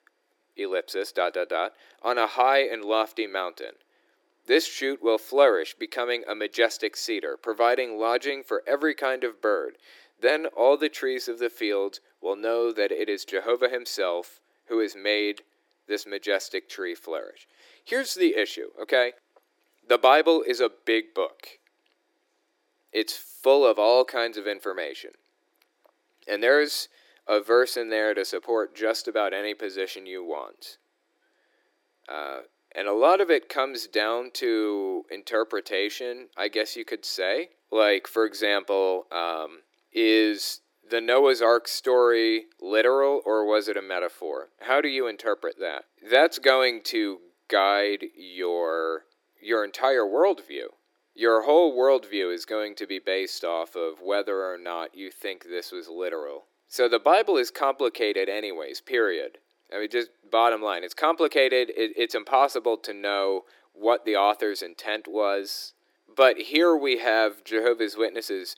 ellipsis, dot, dot, dot, on a high and lofty mountain. This shoot will flourish, becoming a majestic cedar, providing lodging for every kind of bird. Then all the trees of the field will know that it is Jehovah Himself who has made this majestic tree flourish. Here's the issue, okay? The Bible is a big book, it's full of all kinds of information. And there's a verse in there to support just about any position you want. Uh, and a lot of it comes down to interpretation i guess you could say like for example um, is the noah's ark story literal or was it a metaphor how do you interpret that that's going to guide your your entire worldview your whole worldview is going to be based off of whether or not you think this was literal so the bible is complicated anyways period I mean, just bottom line, it's complicated. It, it's impossible to know what the author's intent was. But here we have Jehovah's Witnesses